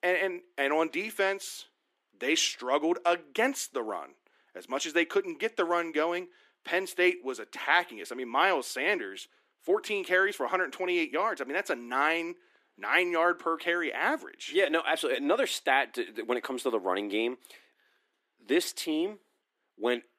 and and and on defense, they struggled against the run. As much as they couldn't get the run going, Penn State was attacking us. I mean, Miles Sanders, fourteen carries for one hundred twenty-eight yards. I mean, that's a nine nine-yard per carry average. Yeah, no, absolutely. Another stat to, when it comes to the running game, this team went